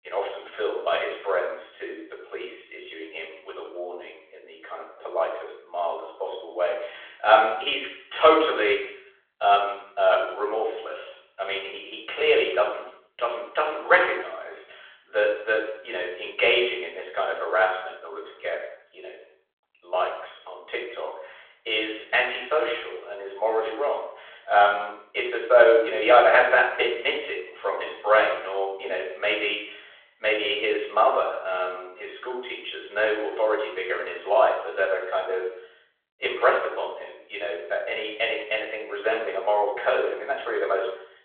know, often filmed by his friends to the police issuing him with a warning in the kind of politest mildest possible way um, he's totally um, uh, remorseless i mean he, he clearly doesn't doesn't doesn't recognize that that you know engaging in this kind of harassment in order to get you know likes on tiktok is antisocial and is morally wrong. Um, it's as though you know he either has that bit missing from his brain, or you know maybe maybe his mother, um, his school teachers, no authority figure in his life has ever kind of impressed upon him, you know, any any anything resembling a moral code. I mean, that's really the most